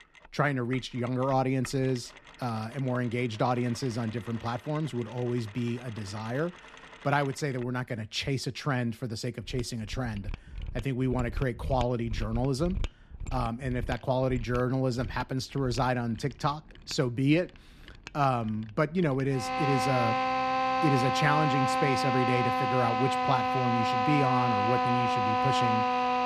trying to reach younger audiences uh, and more engaged audiences on different platforms would always be a desire but i would say that we're not going to chase a trend for the sake of chasing a trend i think we want to create quality journalism um, and if that quality journalism happens to reside on tiktok so be it um, but you know it is it is a it is a challenging space every day to figure out which platform you should be on or what thing you should be pushing